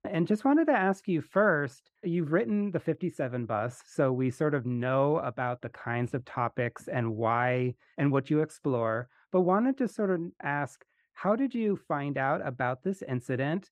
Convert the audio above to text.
And just wanted to ask you first you've written the 57 bus, so we sort of know about the kinds of topics and why and what you explore. But wanted to sort of ask how did you find out about this incident